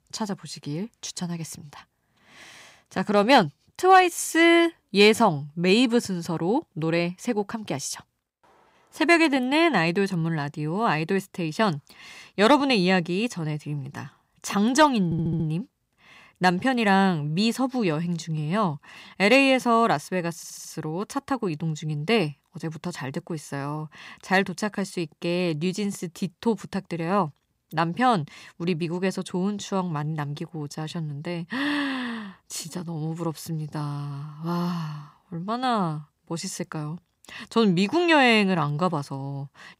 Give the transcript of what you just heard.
찾아보시길 추천하겠습니다. 자, 그러면 트와이스 예성 메이브 순서로 노래 3곡 함께 하시죠. 새벽에 듣는 아이돌 전문 라디오 아이돌 스테이션 여러분의 이야기 전해드립니다. 장정인님 남편이랑 미서부 여행 중이에요. LA에서 라스베가스로 차 타고 이동 중인데 어제부터 잘 듣고 있어요. 잘 도착할 수 있게 뉴진스 디토 부탁드려요. 남편 우리 미국에서 좋은 추억 많이 남기고 오자하셨는데 진짜 너무 부럽습니다. 와 얼마나 멋있을까요? 전 미국 여행을 안 가봐서